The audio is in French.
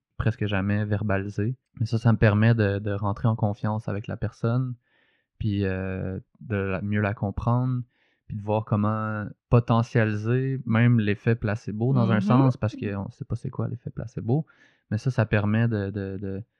presque jamais verbalisées. Mais ça, ça me permet de, de rentrer en confiance avec la personne. Puis, euh, de la, mieux la comprendre. Puis de voir comment potentialiser même l'effet placebo dans un mm-hmm. sens, parce qu'on ne sait pas c'est quoi l'effet placebo. Mais ça, ça permet de, de, de,